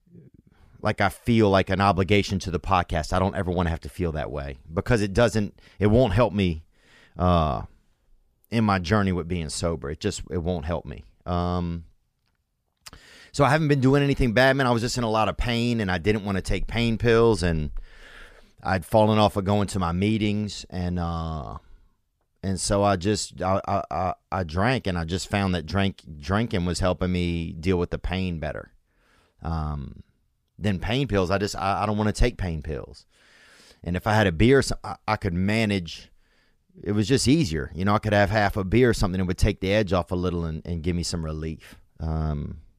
like I feel like an obligation to the podcast. I don't ever want to have to feel that way. Because it doesn't it won't help me uh in my journey with being sober. It just it won't help me. Um so I haven't been doing anything bad, man. I was just in a lot of pain and I didn't want to take pain pills and I'd fallen off of going to my meetings and uh and so I just I I, I, I drank and I just found that drink drinking was helping me deal with the pain better. Um than pain pills. I just I don't want to take pain pills, and if I had a beer, I could manage. It was just easier, you know. I could have half a beer or something. It would take the edge off a little and, and give me some relief. Um,